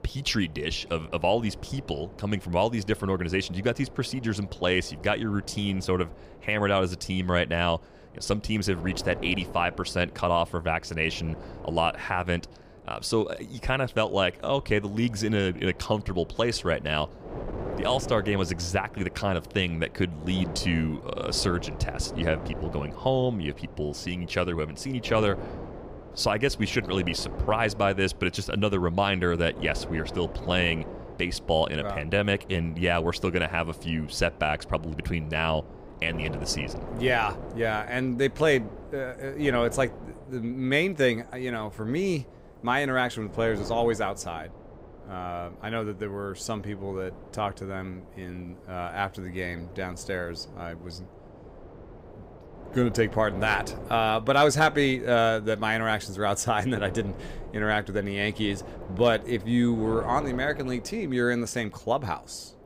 petri dish of, of all these people coming from all these different organizations you've got these procedures in place you've got your routine sort of hammered out as a team right now you know, some teams have reached that 85% cutoff for vaccination a lot haven't uh, so you kind of felt like okay the league's in a in a comfortable place right now the All Star game was exactly the kind of thing that could lead to a surge in tests. You have people going home, you have people seeing each other who haven't seen each other. So I guess we shouldn't really be surprised by this, but it's just another reminder that, yes, we are still playing baseball in a uh, pandemic. And yeah, we're still going to have a few setbacks probably between now and the end of the season. Yeah, yeah. And they played, uh, you know, it's like the main thing, you know, for me, my interaction with players is always outside. Uh, I know that there were some people that talked to them in uh, after the game downstairs. I wasn't going to take part in that, uh, but I was happy uh, that my interactions were outside and that I didn't interact with any Yankees. But if you were on the American League team, you're in the same clubhouse